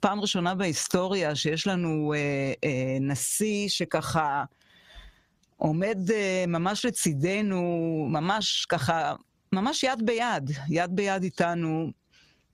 פעם ראשונה בהיסטוריה שיש לנו נשיא שככה עומד ממש לצידנו, ממש ככה, ממש יד ביד, יד ביד איתנו.